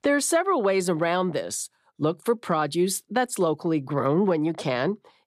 There are several ways around this. Look for produce that's locally grown when you can.